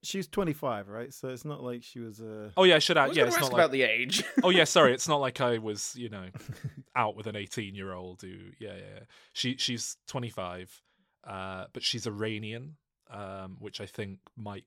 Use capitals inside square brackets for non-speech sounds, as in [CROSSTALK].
she's twenty five, right? So it's not like she was. Uh... Oh yeah, she yeah, yeah It's not like... about the age. [LAUGHS] oh yeah, sorry, it's not like I was, you know, out with an eighteen year old. Who yeah, yeah, she she's twenty five, uh, but she's Iranian. Um, which I think might